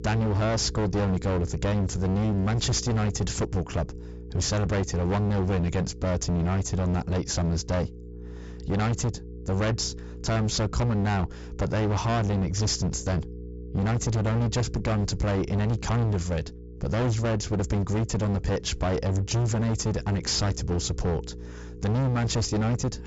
Daniel Hurst scored the only goal of the game for the new Manchester United Football Club. Who celebrated a 1 0 win against Burton United on that late summer's day? United, the Reds, terms so common now, but they were hardly in existence then. United had only just begun to play in any kind of red, but those Reds would have been greeted on the pitch by a rejuvenated and excitable support. The new Manchester United